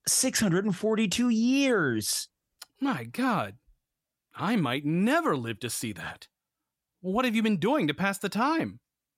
642 years. My God, I might never live to see that. What have you been doing to pass the time?